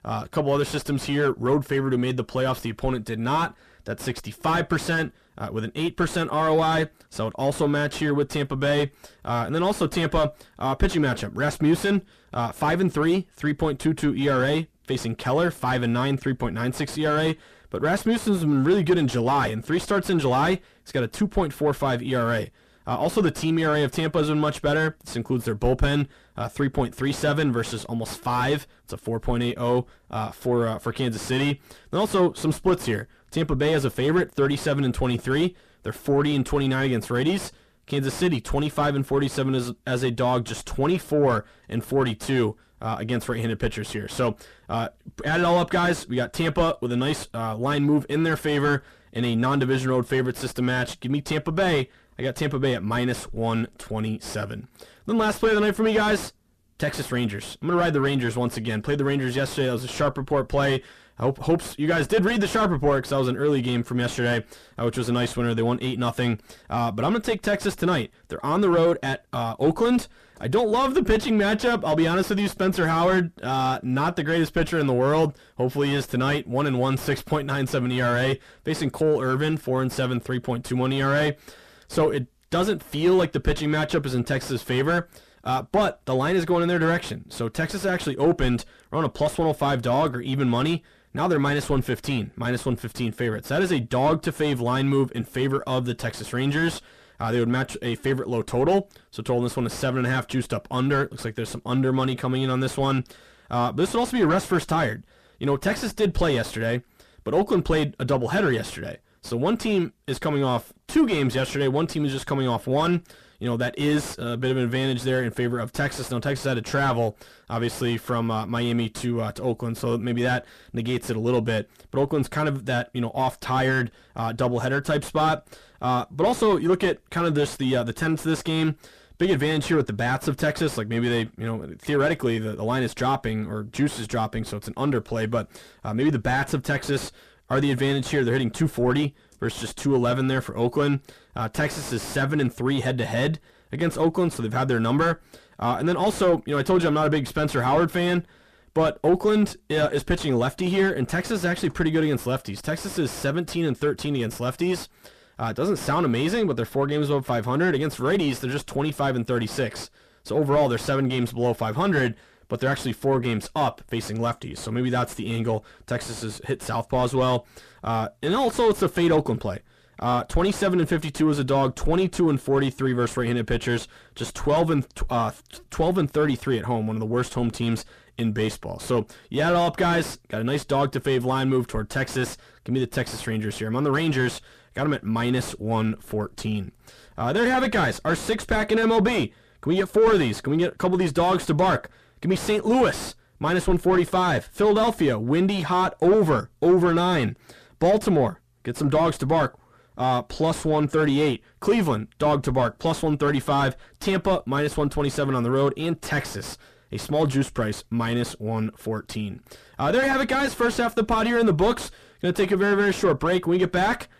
a couple other systems here road favorite who made the playoffs, the opponent did not. That's 65 percent uh, with an 8 percent ROI, so it also match here with Tampa Bay, uh, and then also Tampa uh, pitching matchup. Rasmussen uh, five and three, 3.22 ERA facing Keller five and nine, 3.96 ERA. But Rasmussen has been really good in July. In three starts in July, he's got a 2.45 ERA. Uh, also, the team ERA of Tampa has been much better. This includes their bullpen, uh, 3.37 versus almost five. It's a 4.80 uh, for uh, for Kansas City, and also some splits here. Tampa Bay as a favorite, 37-23. and 23. They're 40 and 29 against righties. Kansas City, 25 and 47 as, as a dog, just 24 and 42 uh, against right-handed pitchers here. So uh, add it all up, guys. We got Tampa with a nice uh, line move in their favor in a non-division road favorite system match. Give me Tampa Bay. I got Tampa Bay at minus 127. And then last play of the night for me, guys, Texas Rangers. I'm gonna ride the Rangers once again. Played the Rangers yesterday. That was a sharp report play. I hope hopes, you guys did read the sharp report because that was an early game from yesterday, uh, which was a nice winner. They won 8-0. Uh, but I'm going to take Texas tonight. They're on the road at uh, Oakland. I don't love the pitching matchup. I'll be honest with you, Spencer Howard, uh, not the greatest pitcher in the world, hopefully he is tonight, 1-1, 6.97 ERA, facing Cole Irvin, 4-7, and 3.21 ERA. So it doesn't feel like the pitching matchup is in Texas' favor, uh, but the line is going in their direction. So Texas actually opened on a plus 105 dog or even money, now they're minus 115, minus 115 favorites. That is a dog to fave line move in favor of the Texas Rangers. Uh, they would match a favorite low total. So total in this one is seven and a half, juiced up under. Looks like there's some under money coming in on this one. Uh, but this would also be a rest first tired. You know, Texas did play yesterday, but Oakland played a double header yesterday. So one team is coming off two games yesterday, one team is just coming off one. You know that is a bit of an advantage there in favor of Texas. Now Texas had to travel, obviously, from uh, Miami to uh, to Oakland, so maybe that negates it a little bit. But Oakland's kind of that you know off tired uh, doubleheader type spot. Uh, but also you look at kind of this the uh, the tenants of this game. Big advantage here with the bats of Texas. Like maybe they you know theoretically the, the line is dropping or juice is dropping, so it's an underplay. But uh, maybe the bats of Texas are the advantage here. They're hitting 240 versus just 211 there for Oakland. Uh, Texas is seven and three head to head against Oakland, so they've had their number. Uh, and then also, you know, I told you I'm not a big Spencer Howard fan, but Oakland uh, is pitching lefty here, and Texas is actually pretty good against lefties. Texas is 17 and 13 against lefties. Uh, it doesn't sound amazing, but they're four games above 500 against righties. They're just 25 and 36, so overall they're seven games below 500, but they're actually four games up facing lefties. So maybe that's the angle. Texas has hit southpaw as well, uh, and also it's a fade Oakland play. Uh, 27 and 52 as a dog. 22 and 43 versus right-handed pitchers. Just 12 and uh, 12 and 33 at home. One of the worst home teams in baseball. So you add it all up, guys. Got a nice dog to fave line move toward Texas. Give me the Texas Rangers here. I'm on the Rangers. Got them at minus 114. Uh, there you have it, guys. Our six pack in MLB. Can we get four of these? Can we get a couple of these dogs to bark? Give me St. Louis minus 145. Philadelphia, windy, hot. Over, over nine. Baltimore, get some dogs to bark. Uh, plus 138. Cleveland, dog to bark, plus 135. Tampa, minus 127 on the road. And Texas, a small juice price, minus 114. Uh, there you have it, guys. First half of the pot here in the books. Gonna take a very, very short break. When we get back,